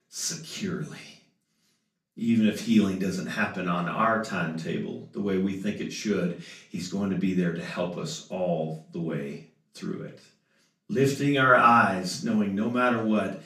Securely, even if healing doesn't happen on our timetable the way we think it should, he's going to be there to help us all the way through it. Lifting our eyes, knowing no matter what,